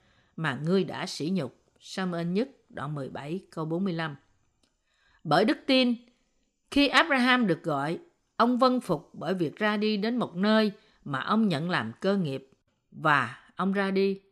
mà ngươi đã sỉ nhục. ơn nhất, đoạn 17, câu 45 bởi đức tin khi abraham được gọi ông vân phục bởi việc ra đi đến một nơi mà ông nhận làm cơ nghiệp và ông ra đi